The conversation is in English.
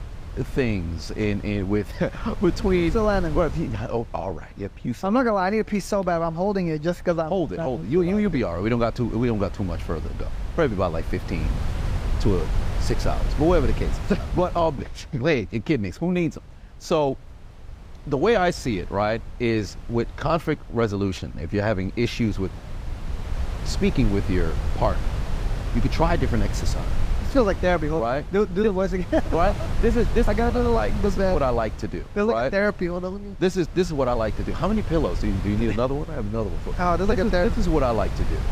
things in in with between so, what you, oh, all right, yeah. I'm not gonna lie, I need a piece so bad. But I'm holding it just because I hold it. Hold it. You you'll you be all right. We don't got too we don't got too much further to go. Probably about like 15 to uh, six hours. But whatever the case, but uh, I'll be Kidneys, who needs them? So. The way I see it, right, is with conflict resolution. If you're having issues with speaking with your partner, you could try a different exercise. This feels like therapy. Hold, right? Do, do this, the voice again. right? This is, this I got like, the this bed. is what I like to do. Right? Like therapy. Hold on, let me... this, is, this is what I like to do. How many pillows? Do you, do you need another one? I have another one. For, oh, this, this, like is, a this is what I like to do,